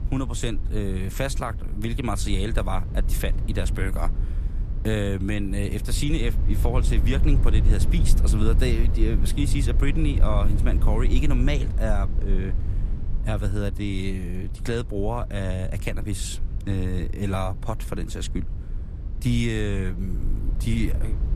100% øh, fastlagt, hvilket materiale der var, at de fandt i deres bøger. Øh, men øh, efter sine f- i forhold til virkning på det, de havde spist osv., det, det skal lige siges, at Brittany og hendes mand Corey ikke normalt er, øh, er hvad hedder det, de glade brugere af, af cannabis øh, eller pot for den sags skyld. De, øh, de